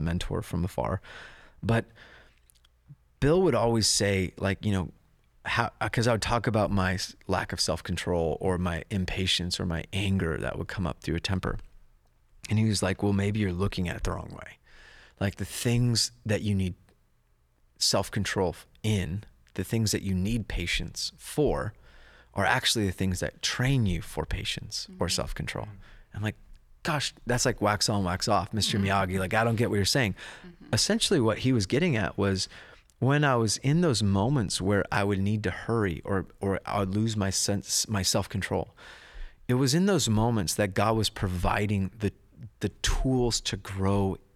mentor from afar. But Bill would always say, like, you know, how because I would talk about my lack of self control or my impatience or my anger that would come up through a temper, and he was like, "Well, maybe you're looking at it the wrong way. Like the things that you need self control in." The things that you need patience for are actually the things that train you for patience mm-hmm. or self-control. I'm like, gosh, that's like wax on, wax off, Mr. Mm-hmm. Miyagi. Like, I don't get what you're saying. Mm-hmm. Essentially, what he was getting at was when I was in those moments where I would need to hurry or or I would lose my sense, my self-control. It was in those moments that God was providing the the tools to grow